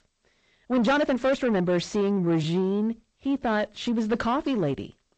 When Jonathan first remembered seeing Regine, he thought she was the coffee lady,